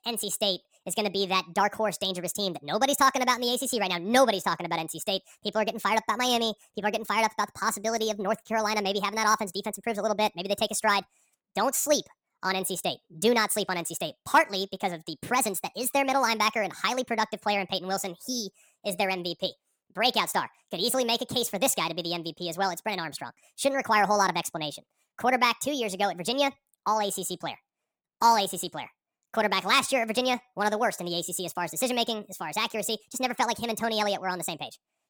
NC State. It's going to be that dark horse dangerous team that nobody's talking about in the ACC right now. Nobody's talking about NC State. People are getting fired up about Miami. People are getting fired up about the possibility of North Carolina maybe having that offense, defense improves a little bit, maybe they take a stride. Don't sleep on NC State. Do not sleep on NC State. Partly because of the presence that is their middle linebacker and highly productive player in Peyton Wilson. He is their MVP. Breakout star could easily make a case for this guy to be the MVP as well. It's Brennan Armstrong. Shouldn't require a whole lot of explanation. Quarterback two years ago at Virginia, all ACC player. All ACC player. Quarterback last year at Virginia, one of the worst in the ACC as far as decision making, as far as accuracy. Just never felt like him and Tony Elliott were on the same page.